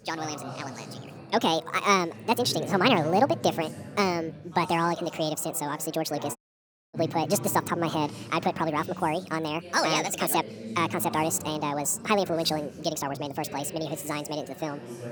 John Williams, and Alan Ladd Jr. Okay. I, um, that's interesting. So mine are a little bit different. Um, but they're all in the creative sense. So obviously George Lucas, probably put just this is off the top of my head. I'd put probably Ralph McQuarrie on there. Oh yeah. Um, that's a good concept. One. Uh, concept artist and uh, was highly influential in getting star wars made in the first place many of his designs made it into the film